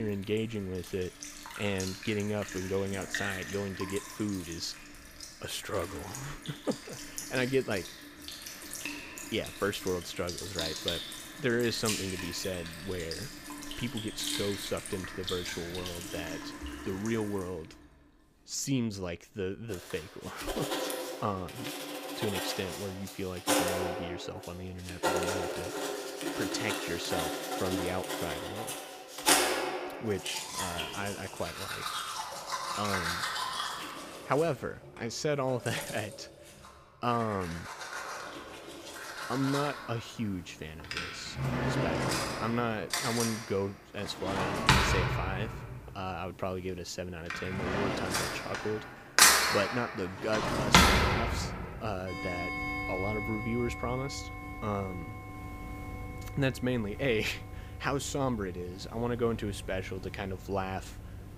engaging with it, and getting up and going outside, going to get food is. A struggle, and I get like, yeah, first world struggles, right? But there is something to be said where people get so sucked into the virtual world that the real world seems like the the fake world, um, to an extent where you feel like you can really be yourself on the internet, but then you have to protect yourself from the outside world, which uh, I I quite liked, um. However, I said all that. Um, I'm not a huge fan of this special. I'm not I wouldn't go as far as say, a five. Uh, I would probably give it a seven out of 10. There were times I chuckled, but not the gut busting laughs uh, that a lot of reviewers promised. Um, and that's mainly a, how somber it is. I want to go into a special to kind of laugh